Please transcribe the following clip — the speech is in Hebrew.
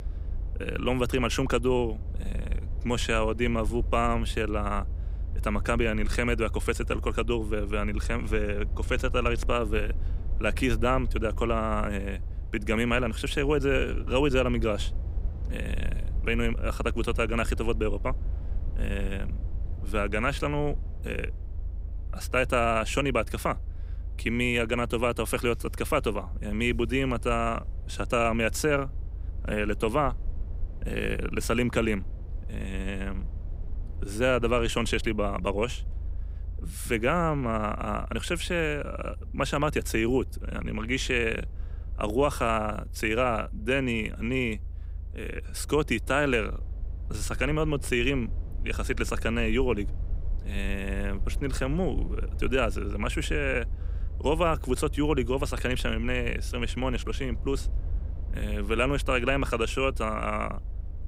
לא מוותרים על שום כדור, כמו שהאוהדים אהבו פעם של ה... את המכבי הנלחמת והקופצת על כל כדור והנלחם... וקופצת על הרצפה ולהקיז דם, אתה יודע, כל הפתגמים האלה, אני חושב שראו את זה, ראו את זה על המגרש. עם אה, אחת הקבוצות ההגנה הכי טובות באירופה, אה, וההגנה שלנו אה, עשתה את השוני בהתקפה, כי מהגנה טובה אתה הופך להיות התקפה טובה, מעיבודים אתה... שאתה מייצר לטובה לסלים קלים. זה הדבר הראשון שיש לי בראש. וגם, אני חושב שמה שאמרתי, הצעירות, אני מרגיש שהרוח הצעירה, דני, אני, סקוטי, טיילר, זה שחקנים מאוד מאוד צעירים, יחסית לשחקני יורוליג. פשוט נלחמו, אתה יודע, זה, זה משהו ש... רוב הקבוצות יורו, לרוב השחקנים שם הם בני 28-30 פלוס, ולנו יש את הרגליים החדשות,